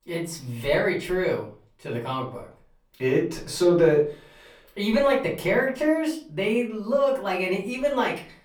It's very true to the comic book. It, so the. Even like the characters, they look like. And even like